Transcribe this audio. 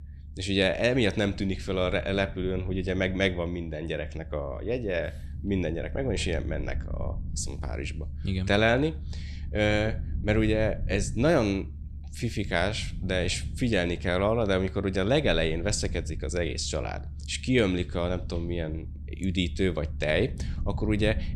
És ugye emiatt nem tűnik fel a repülőn, hogy ugye meg megvan minden gyereknek a jegye. Minden gyerek megvan, és ilyen mennek a szóval Párizsba igen. telelni. telelni. Uh, mert ugye, ez nagyon fifikás, de és figyelni kell arra, de amikor ugye a legelején veszekedzik az egész család, és kiömlik a nem tudom milyen üdítő vagy tej, akkor ugye